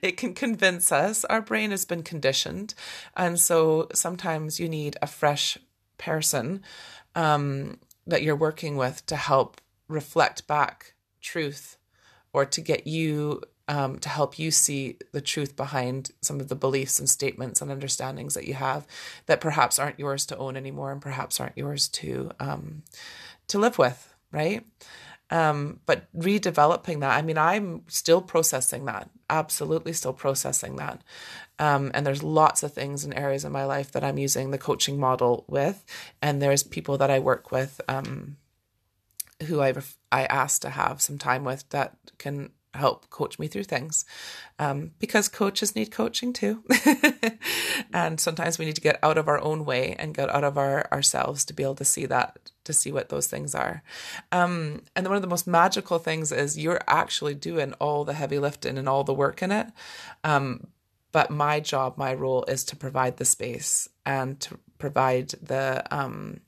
it can convince us. Our brain has been conditioned. And so, sometimes you need a fresh person um, that you're working with to help reflect back truth or to get you. Um, to help you see the truth behind some of the beliefs and statements and understandings that you have, that perhaps aren't yours to own anymore, and perhaps aren't yours to um, to live with, right? Um, but redeveloping that—I mean, I'm still processing that. Absolutely, still processing that. Um, and there's lots of things and areas in my life that I'm using the coaching model with, and there's people that I work with um, who I ref- I ask to have some time with that can help coach me through things um, because coaches need coaching too and sometimes we need to get out of our own way and get out of our ourselves to be able to see that to see what those things are um, and then one of the most magical things is you're actually doing all the heavy lifting and all the work in it um, but my job my role is to provide the space and to provide the um